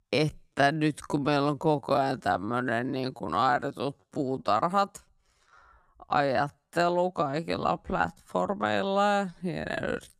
että nyt kun meillä on koko ajan tämmöinen niin kuin puutarhat, ajattelu kaikilla platformeilla ja ne